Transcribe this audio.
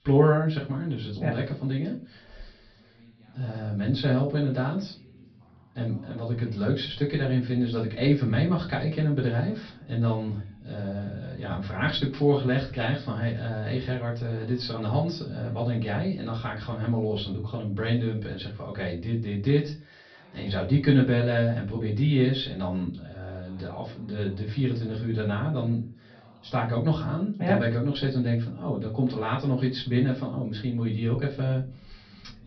zeg maar. Dus het ontdekken ja. van dingen... Uh, mensen helpen inderdaad. En, en wat ik het leukste stukje daarin vind... is dat ik even mee mag kijken in een bedrijf... en dan uh, ja, een vraagstuk voorgelegd krijg... van, hé hey, uh, hey Gerard, uh, dit is er aan de hand. Uh, wat denk jij? En dan ga ik gewoon helemaal los. Dan doe ik gewoon een braindump... en zeg van, oké, okay, dit, dit, dit. En je zou die kunnen bellen... en probeer die eens. En dan uh, de, af, de, de 24 uur daarna... dan sta ik ook nog aan. Ja. Dan ben ik ook nog steeds aan de denk van... oh, dan komt er later nog iets binnen... van, oh, misschien moet je die ook even...